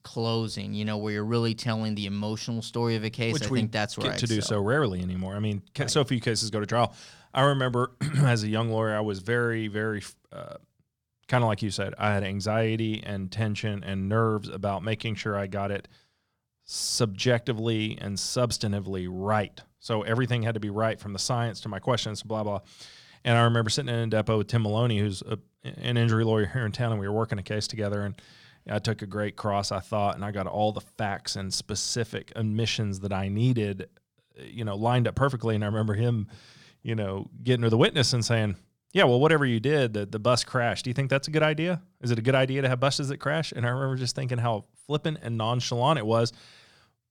closing you know where you're really telling the emotional story of a case Which i we think that's right it's. get I to do so rarely anymore i mean right. so few cases go to trial i remember as a young lawyer i was very very uh, kind of like you said, I had anxiety and tension and nerves about making sure I got it subjectively and substantively right. So everything had to be right from the science to my questions blah blah And I remember sitting in a depot with Tim Maloney, who's a, an injury lawyer here in town and we were working a case together and I took a great cross I thought and I got all the facts and specific admissions that I needed you know lined up perfectly and I remember him, you know getting to the witness and saying, yeah well whatever you did the, the bus crashed do you think that's a good idea is it a good idea to have buses that crash and i remember just thinking how flippant and nonchalant it was